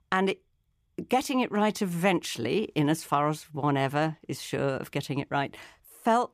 And it, getting it right eventually, in as far as one ever is sure of getting it right, felt